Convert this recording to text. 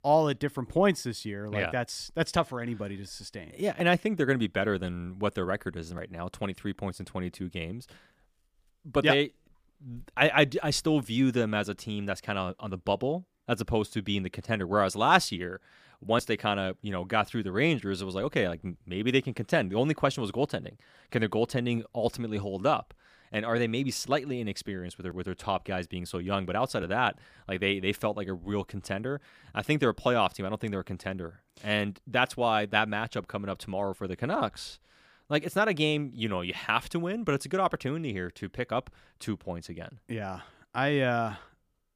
All at different points this year, like yeah. that's that's tough for anybody to sustain. Yeah, and I think they're going to be better than what their record is right now twenty three points in twenty two games. But yeah. they, I, I I still view them as a team that's kind of on the bubble, as opposed to being the contender. Whereas last year, once they kind of you know got through the Rangers, it was like okay, like maybe they can contend. The only question was goaltending. Can their goaltending ultimately hold up? And are they maybe slightly inexperienced with their with their top guys being so young? But outside of that, like they, they felt like a real contender. I think they're a playoff team. I don't think they're a contender. And that's why that matchup coming up tomorrow for the Canucks, like it's not a game, you know, you have to win, but it's a good opportunity here to pick up two points again. Yeah. I uh